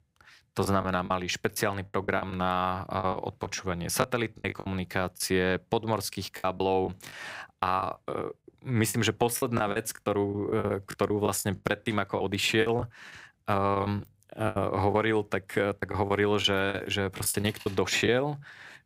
To znamená, mali špeciálny program na uh, odpočúvanie satelitnej komunikácie, podmorských káblov. A uh, myslím, že posledná vec, ktorú, uh, ktorú vlastne predtým ako odišiel... Um, hovoril, tak, tak hovoril, že, že proste niekto došiel,